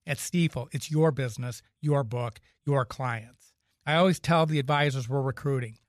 At Stiefel, it's your business, your book, your clients. I always tell the advisors we're recruiting